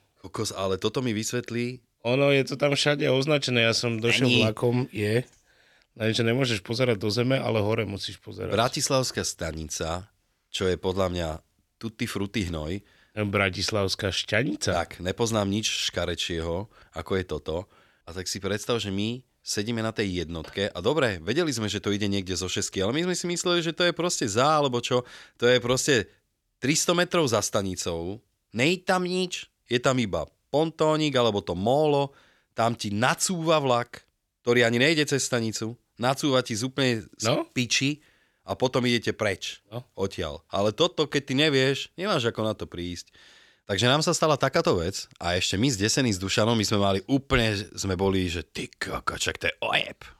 Ale toto mi vysvetlí... Ono je to tam všade označené, ja som došiel ani. vlakom, yeah. je. Na že nemôžeš pozerať do zeme, ale hore musíš pozerať. Bratislavská stanica, čo je podľa mňa tuti fruty hnoj. Bratislavská šťanica? Tak, nepoznám nič škarečieho, ako je toto. A tak si predstav, že my sedíme na tej jednotke a dobre, vedeli sme, že to ide niekde zo Šesky, ale my sme si mysleli, že to je proste za, alebo čo, to je proste 300 metrov za stanicou, nejde tam nič je tam iba pontónik alebo to molo, tam ti nacúva vlak, ktorý ani nejde cez stanicu, nacúva ti z úplne z no? piči a potom idete preč no? odtiaľ. Ale toto, keď ty nevieš, nemáš ako na to prísť. Takže nám sa stala takáto vec a ešte my z Deseným s z Dušanom, my sme mali úplne, sme boli, že ty kakačak, to je ojeb.